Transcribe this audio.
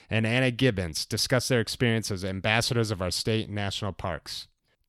and Anna Gibbons, discuss their experience as ambassadors of our state and national parks.